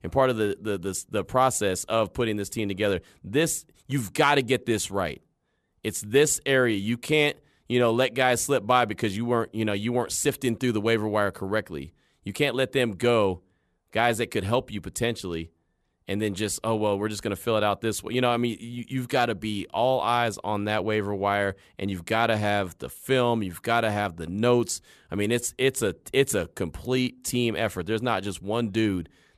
and part of the the the, the process of putting this team together. This you've got to get this right. It's this area you can't you know let guys slip by because you weren't you know you weren't sifting through the waiver wire correctly. You can't let them go, guys that could help you potentially and then just, oh well, we're just gonna fill it out this way. You know, I mean, you, you've gotta be all eyes on that waiver wire and you've gotta have the film, you've gotta have the notes. I mean, it's it's a it's a complete team effort. There's not just one dude